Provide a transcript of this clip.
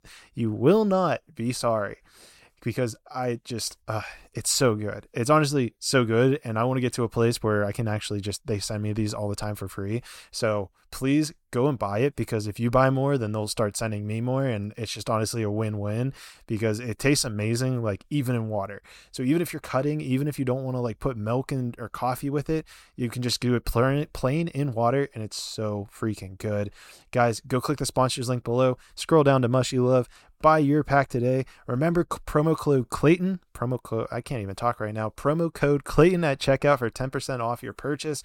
you will not be sorry because i just uh it's so good. It's honestly so good. And I want to get to a place where I can actually just, they send me these all the time for free. So please go and buy it because if you buy more, then they'll start sending me more. And it's just honestly a win win because it tastes amazing, like even in water. So even if you're cutting, even if you don't want to like put milk in or coffee with it, you can just do it plain in water. And it's so freaking good. Guys, go click the sponsors link below. Scroll down to Mushy Love. Buy your pack today. Remember promo code Clayton. Promo code. I can't even talk right now promo code clayton at checkout for 10% off your purchase